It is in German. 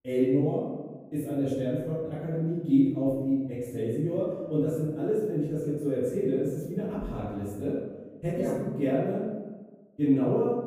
Elnor ist an der Sternenflottenakademie, geht auf die Excelsior. Und das sind alles, wenn ich das jetzt so erzähle, es ist wie eine Abhakliste. Hättest ja. du gerne genauer